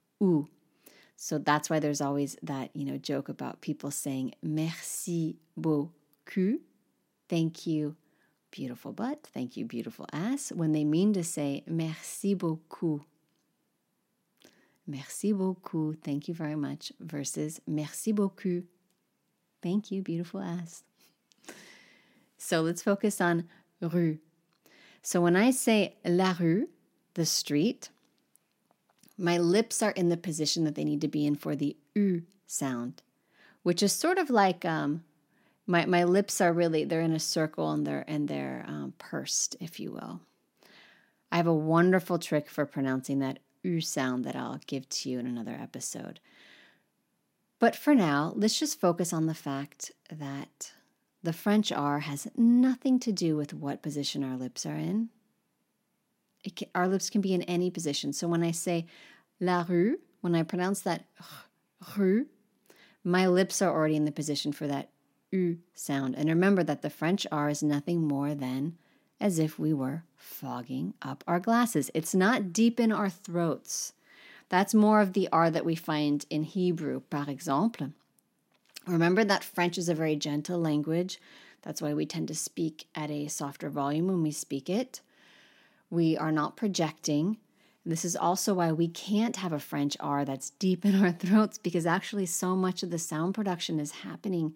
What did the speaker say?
U. So that's why there's always that you know joke about people saying "Merci beaucoup," thank you. Beautiful butt, thank you, beautiful ass. When they mean to say merci beaucoup, merci beaucoup, thank you very much, versus merci beaucoup, thank you, beautiful ass. So let's focus on rue. So when I say la rue, the street, my lips are in the position that they need to be in for the u sound, which is sort of like, um, my, my lips are really they're in a circle and they're and they're um, pursed if you will I have a wonderful trick for pronouncing that U sound that I'll give to you in another episode but for now let's just focus on the fact that the French R has nothing to do with what position our lips are in it can, our lips can be in any position so when I say la rue when I pronounce that rue my lips are already in the position for that sound. And remember that the French R is nothing more than as if we were fogging up our glasses. It's not deep in our throats. That's more of the R that we find in Hebrew, par exemple. Remember that French is a very gentle language. That's why we tend to speak at a softer volume when we speak it. We are not projecting. This is also why we can't have a French R that's deep in our throats, because actually so much of the sound production is happening.